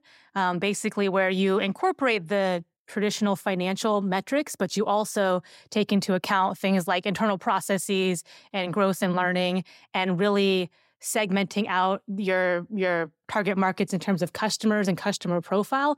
um, basically, where you incorporate the traditional financial metrics, but you also take into account things like internal processes and growth and learning and really segmenting out your your target markets in terms of customers and customer profile